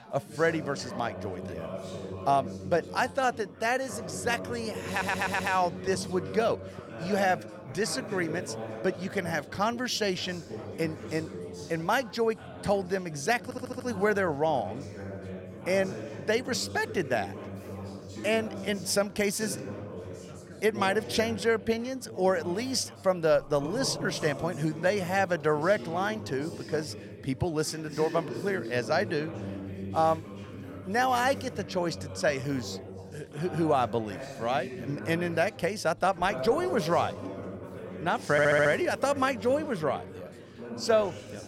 a Freddie versus Mike Joy thing. Yeah. Um, but I thought that that is exactly how this would go. You have disagreements, but you can have conversation. And and and Mike Joy told them exactly where they're wrong, and. They respected that, and in some cases, it might have changed their opinions, or at least from the the listener standpoint, who they have a direct line to, because people listen to Door Bumper Clear as I do. Um, now I get the choice to say who's who, who I believe, right? Mm-hmm. And in that case, I thought Mike Joy was right, not Freddie. I thought Mike Joy was right. Yeah. So yep.